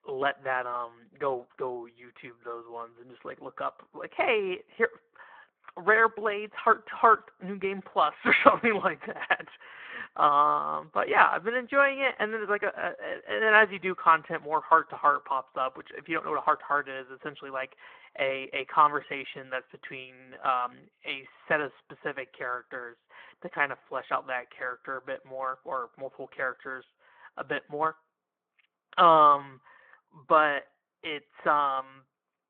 let that um go go YouTube those ones and just like look up like, hey, here rare blades heart to heart new game plus or something like that um but yeah i've been enjoying it and then it's like a, a and then as you do content more heart to heart pops up which if you don't know what a heart to heart is it's essentially like a a conversation that's between um a set of specific characters to kind of flesh out that character a bit more or multiple characters a bit more um but it's um